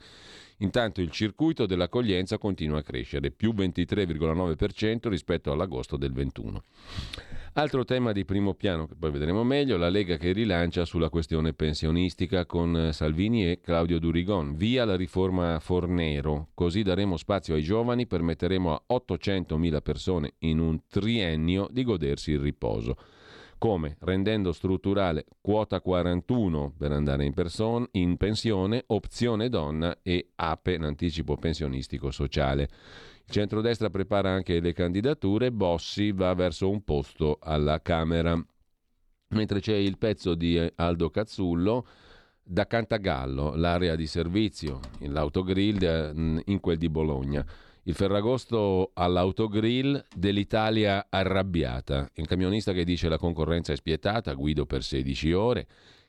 Intanto il circuito dell'accoglienza continua a crescere, più 23,9% rispetto all'agosto del 21. Altro tema di primo piano, che poi vedremo meglio: la Lega che rilancia sulla questione pensionistica con Salvini e Claudio Durigon. Via la riforma Fornero: così daremo spazio ai giovani permetteremo a 800.000 persone in un triennio di godersi il riposo come rendendo strutturale quota 41 per andare in, person- in pensione, opzione donna e APE in anticipo pensionistico sociale. Il centrodestra prepara anche le candidature, Bossi va verso un posto alla Camera, mentre c'è il pezzo di Aldo Cazzullo da Cantagallo, l'area di servizio, l'autogrill in quel di Bologna. Il ferragosto all'autogrill dell'Italia arrabbiata. Un camionista che dice la concorrenza è spietata. Guido per 16 ore.